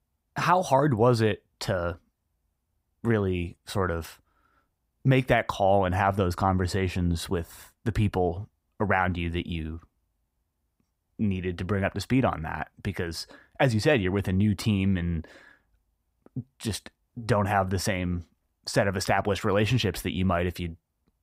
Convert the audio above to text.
how hard was it to really sort of make that call and have those conversations with the people Around you, that you needed to bring up to speed on that because, as you said, you're with a new team and just don't have the same set of established relationships that you might if you'd